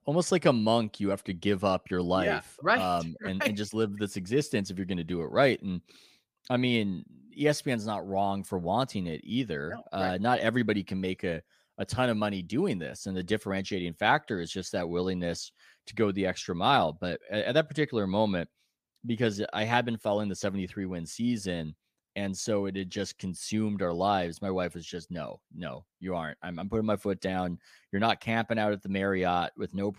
almost like a monk. You have to give up your life, yeah, right, um, and, right? And just live this existence if you're going to do it right. And I mean, is not wrong for wanting it either. No, right. uh, not everybody can make a. A ton of money doing this. And the differentiating factor is just that willingness to go the extra mile. But at, at that particular moment, because I had been following the 73 win season, and so it had just consumed our lives, my wife was just, no, no, you aren't. I'm, I'm putting my foot down. You're not camping out at the Marriott with no